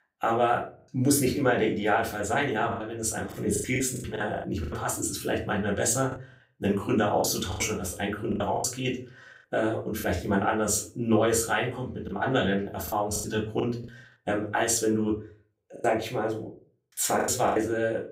aber muss nicht immer der Idealfall sein, ja, weil wenn es einfach von den Skills nicht mehr nicht mehr passt, ist es vielleicht manchmal besser, einen Gründer auszutauschen, dass ein Gründer rausgeht äh, und vielleicht jemand anders Neues reinkommt mit einem anderen Erfahrungshintergrund, ähm, als wenn du Sage ich mal so zwangsweise